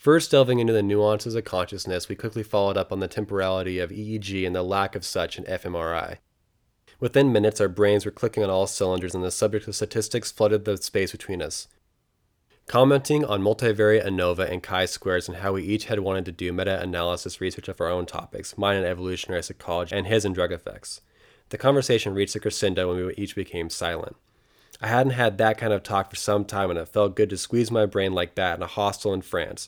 First delving into the nuances of consciousness, we quickly followed up on the temporality of EEG and the lack of such in fMRI. Within minutes, our brains were clicking on all cylinders, and the subject of statistics flooded the space between us, commenting on multivariate ANOVA and chi squares and how we each had wanted to do meta analysis research of our own topics mine in evolutionary psychology and his in drug effects the conversation reached a crescendo when we each became silent. i hadn't had that kind of talk for some time and it felt good to squeeze my brain like that in a hostel in france,